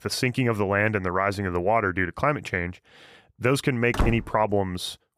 the sinking of the land and the rising of the water due to climate change those can make any problems